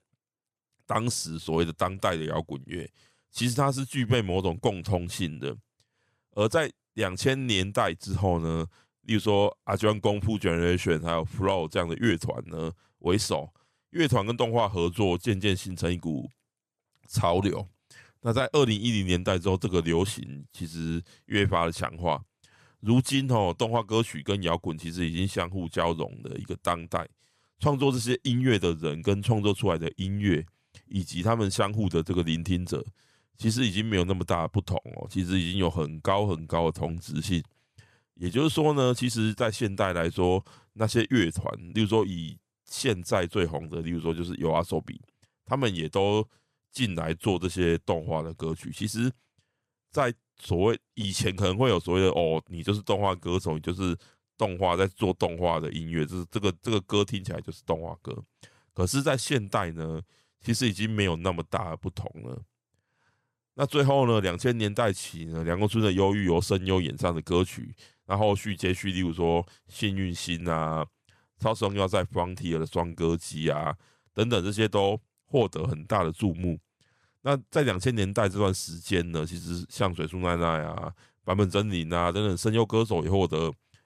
当时所谓的当代的摇滚乐，其实它是具备某种共通性的。而在两千年代之后呢，例如说阿娟功夫 Generation 还有 Flow 这样的乐团呢为首，乐团跟动画合作，渐渐形成一股潮流。那在二零一零年代之后，这个流行其实越发的强化。如今哦，动画歌曲跟摇滚其实已经相互交融的一个当代创作。这些音乐的人跟创作出来的音乐，以及他们相互的这个聆听者，其实已经没有那么大的不同哦。其实已经有很高很高的同质性。也就是说呢，其实，在现代来说，那些乐团，例如说以现在最红的，例如说就是 Yoasobi，他们也都。进来做这些动画的歌曲，其实，在所谓以前可能会有所谓的哦，你就是动画歌手，你就是动画在做动画的音乐，就是这个这个歌听起来就是动画歌。可是，在现代呢，其实已经没有那么大的不同了。那最后呢，两千年代起呢，梁宫春的忧郁由声优演唱的歌曲，然后续接续，例如说幸运星啊，超声空要在放 r 的双歌姬啊，等等这些都。获得很大的注目。那在两千年代这段时间呢，其实像水树奈奈啊、坂本真绫啊等等声优歌手，也获得